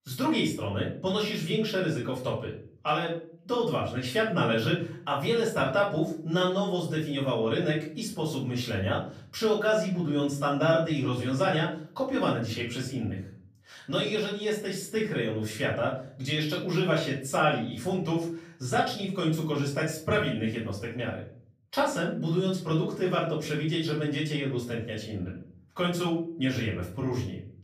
Z drugiej strony, ponosisz większe ryzyko w topy, ale do odważnych świat należy, a wiele startupów na nowo zdefiniowało rynek i sposób myślenia, przy okazji budując standardy i rozwiązania kopiowane dzisiaj przez innych. No i jeżeli jesteś z tych rejonów świata, gdzie jeszcze używa się cali i funtów, zacznij w końcu korzystać z prawilnych jednostek miary. Czasem, budując produkty, warto przewidzieć, że będziecie je udostępniać innym. W końcu nie żyjemy w próżni.